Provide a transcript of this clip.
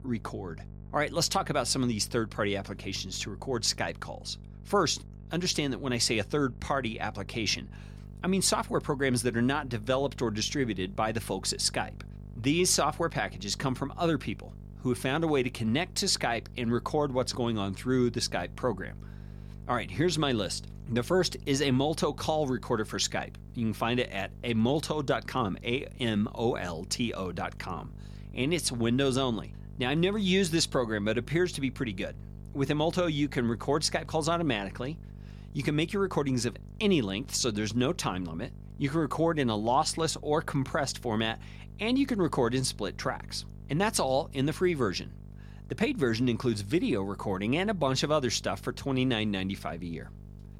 Record. All right, let's talk about some of these third-party applications to record Skype calls. First, understand that when I say a third party application, I mean software programs that are not developed or distributed by the folks at Skype. These software packages come from other people who have found a way to connect to Skype and record what's going on through the Skype program. All right, here's my list. The first is a Molto call recorder for Skype. You can find it at amolto.com, A M O L T O.com. And it's Windows only. Now, I've never used this program, but it appears to be pretty good. With Emolto, you can record Skype calls automatically. You can make your recordings of any length, so there's no time limit. You can record in a lossless or compressed format, and you can record in split tracks. And that's all in the free version. The paid version includes video recording and a bunch of other stuff for $29.95 a year.